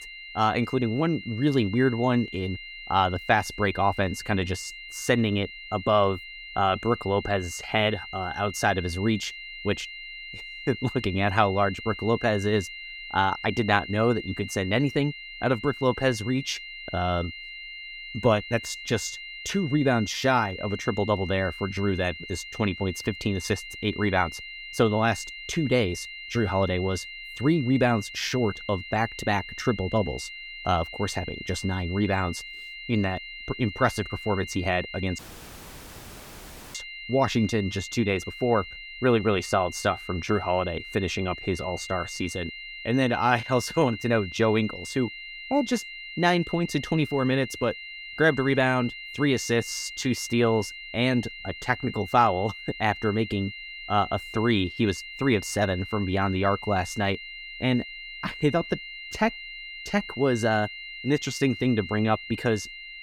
uh, including one really weird one in uh, the fast break offense, kind of just sending it above uh, Brook Lopez's head uh, outside of his reach. Which, looking at how large Brook Lopez is, uh, I did not know that you could send anything out of Brick Lopez's reach. Uh, but that's just two rebounds shy of a triple double there for Drew. That is 20 points, 15 assists, eight rebounds. So in the last two days, Drew Holiday was three rebounds short of back-to-back triple doubles. Uh, of course, having just nine rebounds in that impressive performance he had against Washington just two days before. Really, really solid stuff from Drew Holiday finishing up his All-Star season. And then I also wanted to know Joe Ingles, who had just nine points in 24 minutes, but grabbed a rebound, three assists, two steals, and a technical foul after making. Uh, a three. He was three of seven from beyond the arc last night, and I thought the tech tech was uh, an interesting thing to bring up because